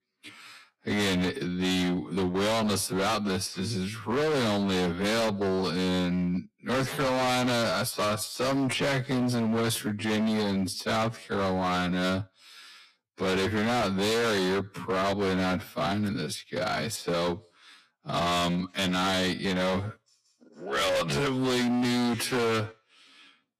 again, the the wellness about this is it's really only available in North Carolina. I saw some check ins in West Virginia and South Carolina. But if you're not there, you're probably not finding this guy. So, um, and I, you know, relatively new to